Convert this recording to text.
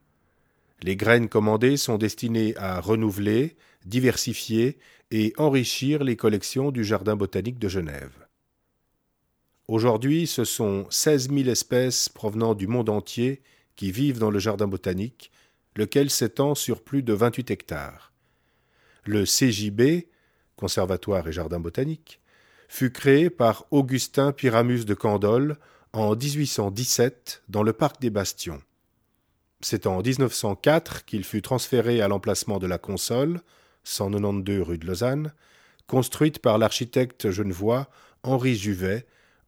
Les graines commandées sont destinées à renouveler, diversifier et enrichir les collections du Jardin botanique de Genève. Aujourd'hui, ce sont 16 000 espèces provenant du monde entier qui vivent dans le Jardin botanique, lequel s'étend sur plus de 28 hectares. Le CJB, Conservatoire et Jardin Botanique, fut créé par Augustin Pyramus de Candolle en 1817 dans le Parc des Bastions. C'est en 1904 qu'il fut transféré à l'emplacement de la console, 192 rue de Lausanne, construite par l'architecte genevois Henri Juvet